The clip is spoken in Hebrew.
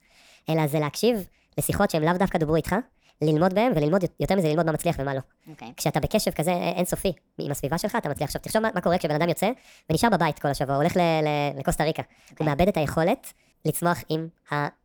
אלא זה להקשיב לשיחות שהן לאו דווקא דוברו איתך, ללמוד בהן, וללמוד יותר מזה, ללמוד מה מצליח ומה לא. Okay. כשאתה בקשב כזה אינסופי עם הסביבה שלך, אתה מצליח. עכשיו, תחשוב מה, מה קורה כשבן אדם יוצא ונשאר בבית כל השבוע, הוא הולך לקוסטה ריקה, הוא okay. מאבד את היכולת לצמוח עם ה...